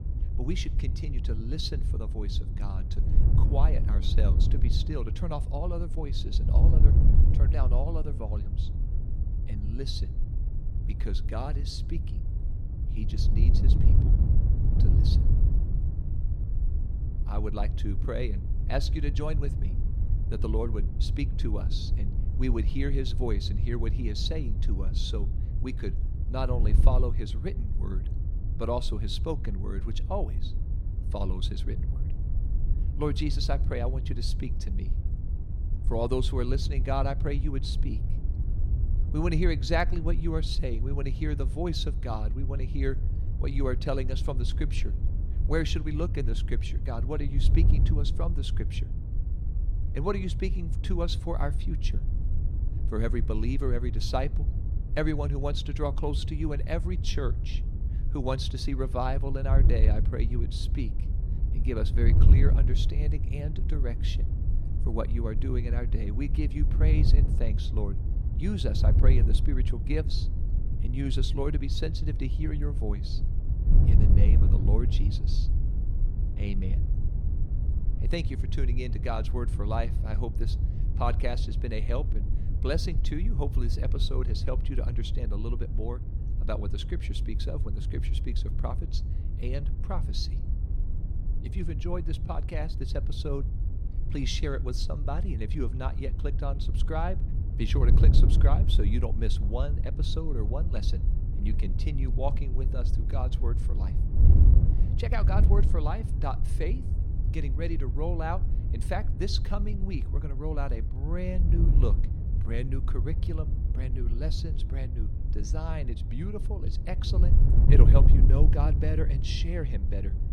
but we should continue to listen for the voice of god to quiet ourselves to be still to turn off all other voices and all other turn down all other volumes and listen because god is speaking he just needs his people to listen i would like to pray and ask you to join with me that the lord would speak to us and we would hear his voice and hear what he is saying to us so we could not only follow his written word, but also his spoken word, which always follows his written word. Lord Jesus, I pray, I want you to speak to me. For all those who are listening, God, I pray you would speak. We want to hear exactly what you are saying. We want to hear the voice of God. We want to hear what you are telling us from the Scripture. Where should we look in the Scripture, God? What are you speaking to us from the Scripture? And what are you speaking to us for our future? For every believer, every disciple, everyone who wants to draw close to you in every church who wants to see revival in our day i pray you would speak and give us very clear understanding and direction for what you are doing in our day we give you praise and thanks lord use us i pray in the spiritual gifts and use us lord to be sensitive to hear your voice in the name of the lord jesus amen Hey, thank you for tuning in to God's Word for Life. I hope this podcast has been a help and blessing to you. Hopefully this episode has helped you to understand a little bit more about what the Scripture speaks of when the Scripture speaks of prophets and prophecy. If you've enjoyed this podcast, this episode, please share it with somebody. And if you have not yet clicked on subscribe, be sure to click subscribe so you don't miss one episode or one lesson and you continue walking with us through God's Word for Life. Check out God's Word for Life Faith getting ready to roll out in fact this coming week we're going to roll out a brand new look brand new curriculum brand new lessons brand new design it's beautiful it's excellent it'll help you know god better and share him better